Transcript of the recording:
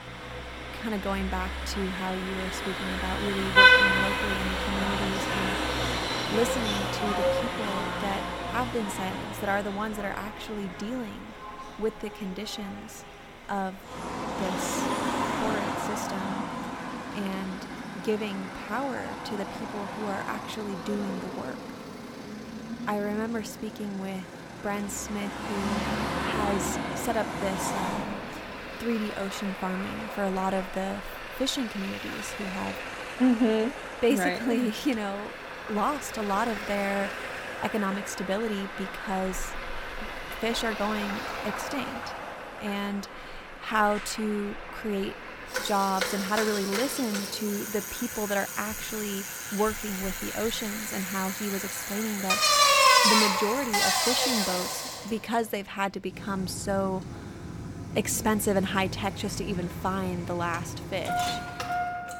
Kind of going back to how you were speaking about really working locally in the communities and listening to the people that have been silenced, that are the ones that are actually dealing with the conditions of this horrid system, and giving power to the people who are actually doing the work. I remember speaking with Bren Smith, who has set up this. Um, 3D ocean farming for a lot of the fishing communities who have mm-hmm. basically, right. you know, lost a lot of their economic stability because fish are going extinct, and how to create jobs and how to really listen to the people that are actually working with the oceans, and how he was explaining that the majority of fishing boats, because they've had to become so Expensive and high tech just to even find the last fish.